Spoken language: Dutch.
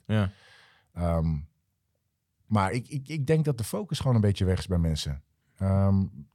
Ja. Um, maar ik, ik, ik denk dat de focus gewoon een beetje weg is bij mensen. Um,